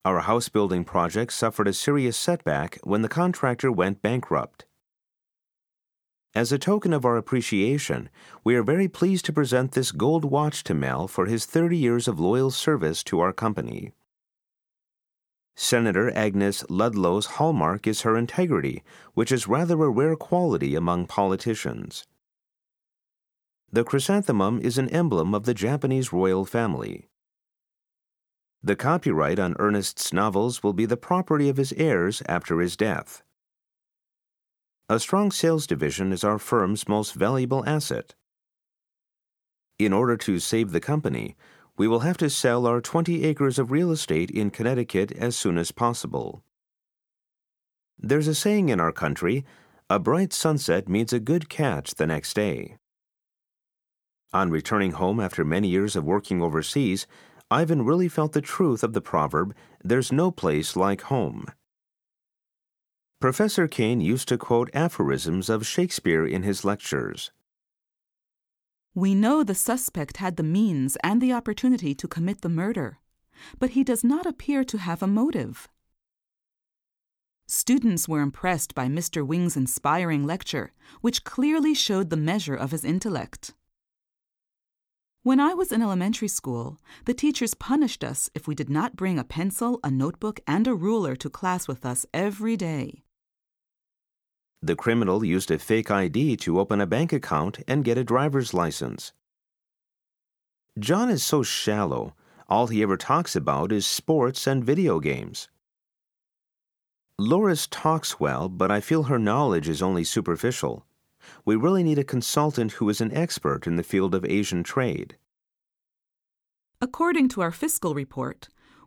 Our house building project suffered a serious setback when the contractor went bankrupt. As a token of our appreciation, we are very pleased to present this gold watch to Mel for his 30 years of loyal service to our company. Senator Agnes Ludlow's hallmark is her integrity, which is rather a rare quality among politicians. The chrysanthemum is an emblem of the Japanese royal family. The copyright on Ernest's novels will be the property of his heirs after his death. A strong sales division is our firm's most valuable asset. In order to save the company, we will have to sell our 20 acres of real estate in Connecticut as soon as possible. There's a saying in our country a bright sunset means a good catch the next day. On returning home after many years of working overseas, Ivan really felt the truth of the proverb there's no place like home. Professor Kane used to quote aphorisms of Shakespeare in his lectures. We know the suspect had the means and the opportunity to commit the murder, but he does not appear to have a motive. Students were impressed by Mr. Wing's inspiring lecture, which clearly showed the measure of his intellect. When I was in elementary school, the teachers punished us if we did not bring a pencil, a notebook, and a ruler to class with us every day. The criminal used a fake ID to open a bank account and get a driver's license. John is so shallow, all he ever talks about is sports and video games. Loris talks well, but I feel her knowledge is only superficial. We really need a consultant who is an expert in the field of Asian trade. According to our fiscal report,